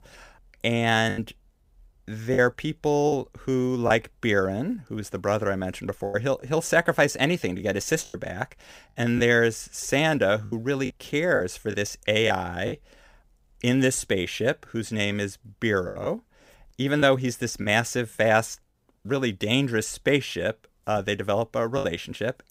and there are people who, like Biren, who's the brother I mentioned before, he'll he'll sacrifice anything to get his sister back. And there's Sanda, who really cares for this AI in this spaceship, whose name is Biro. Even though he's this massive, fast, really dangerous spaceship, uh, they develop a relationship.